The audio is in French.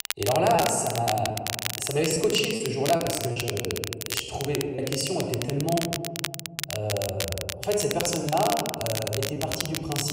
Et alors là, ça m'a. Ça m'avait scotché ce jour-là parce que je, je trouvais. La question était tellement. Euh, en fait, cette personne-là euh, était partie du